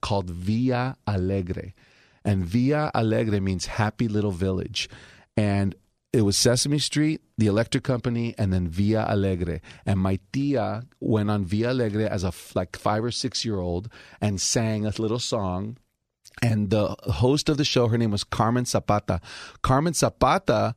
called Vía Alegre, and Vía Alegre means happy little village, and. It was Sesame Street, the Electric Company, and then Vía Alegre. And my tía went on Vía Alegre as a f- like five or six year old and sang a little song. And the host of the show, her name was Carmen Zapata. Carmen Zapata